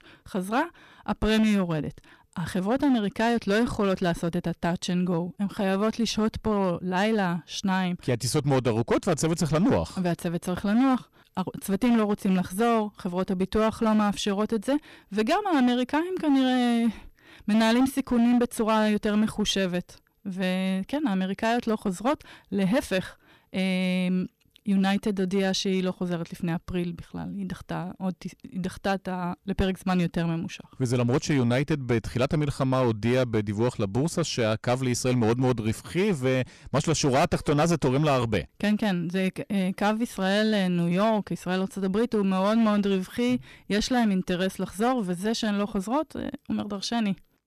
חזרה, הפרמיה יורדת. החברות האמריקאיות לא יכולות לעשות את ה-touch and go, הן חייבות לשהות פה לילה, שניים. כי הטיסות מאוד ארוכות והצוות צריך לנוח. והצוות צריך לנוח, הצוותים לא רוצים לחזור, חברות הביטוח לא מאפשרות את זה, וגם האמריקאים כנראה מנהלים סיכונים בצורה יותר מחושבת. וכן, האמריקאיות לא חוזרות. להפך, יונייטד הודיעה שהיא לא חוזרת לפני אפריל בכלל. היא דחתה, עוד, היא דחתה את ה... לפרק זמן יותר ממושך. וזה למרות שיונייטד בתחילת המלחמה הודיעה בדיווח לבורסה שהקו לישראל מאוד מאוד רווחי, ומה שלשורה התחתונה זה תורם לה הרבה. כן, כן, זה קו ישראל לניו יורק, ישראל הברית, הוא מאוד מאוד רווחי. יש להם אינטרס לחזור, וזה שהן לא חוזרות, אומר דרשני.